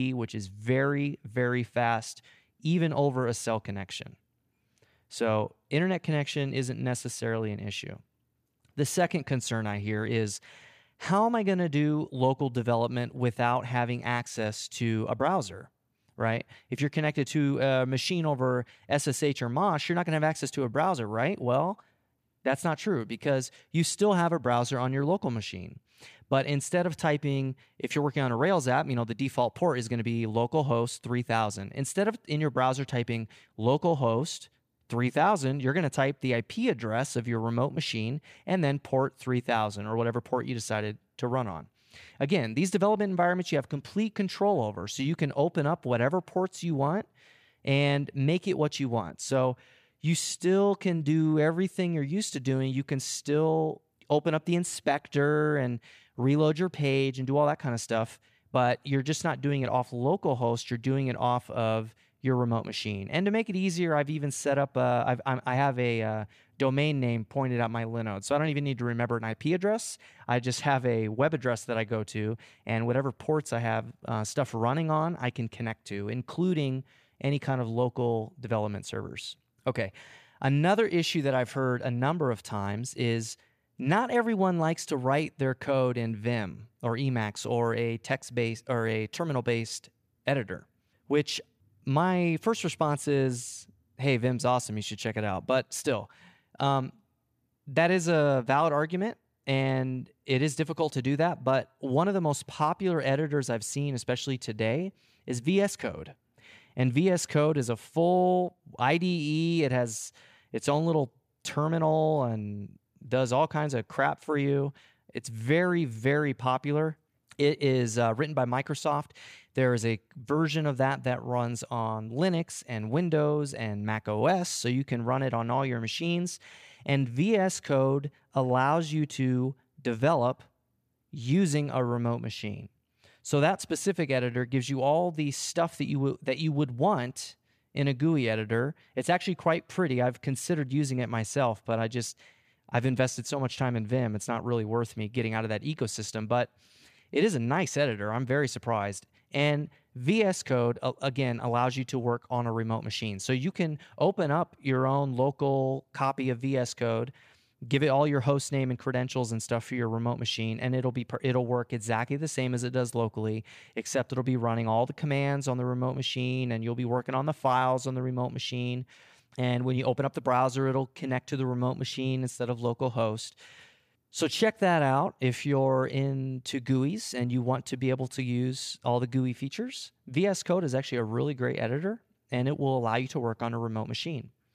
which is very, very fast, even over a cell connection. So, internet connection isn't necessarily an issue. The second concern I hear is how am I going to do local development without having access to a browser? right if you're connected to a machine over ssh or mosh you're not going to have access to a browser right well that's not true because you still have a browser on your local machine but instead of typing if you're working on a rails app you know the default port is going to be localhost 3000 instead of in your browser typing localhost 3000 you're going to type the ip address of your remote machine and then port 3000 or whatever port you decided to run on Again, these development environments you have complete control over. So you can open up whatever ports you want and make it what you want. So you still can do everything you're used to doing. You can still open up the inspector and reload your page and do all that kind of stuff, but you're just not doing it off localhost, you're doing it off of your remote machine. And to make it easier, I've even set up, a, I've, I have a, a domain name pointed at my Linode. So I don't even need to remember an IP address. I just have a web address that I go to and whatever ports I have uh, stuff running on, I can connect to, including any kind of local development servers. Okay. Another issue that I've heard a number of times is not everyone likes to write their code in Vim or Emacs or a text-based or a terminal-based editor, which my first response is, hey, Vim's awesome. You should check it out. But still, um, that is a valid argument. And it is difficult to do that. But one of the most popular editors I've seen, especially today, is VS Code. And VS Code is a full IDE, it has its own little terminal and does all kinds of crap for you. It's very, very popular it is uh, written by microsoft there is a version of that that runs on linux and windows and mac os so you can run it on all your machines and vs code allows you to develop using a remote machine so that specific editor gives you all the stuff that you w- that you would want in a gui editor it's actually quite pretty i've considered using it myself but i just i've invested so much time in vim it's not really worth me getting out of that ecosystem but it is a nice editor. I'm very surprised. And VS Code again allows you to work on a remote machine. So you can open up your own local copy of VS Code, give it all your host name and credentials and stuff for your remote machine, and it'll be it'll work exactly the same as it does locally, except it'll be running all the commands on the remote machine, and you'll be working on the files on the remote machine. And when you open up the browser, it'll connect to the remote machine instead of localhost so check that out if you're into guis and you want to be able to use all the gui features vs code is actually a really great editor and it will allow you to work on a remote machine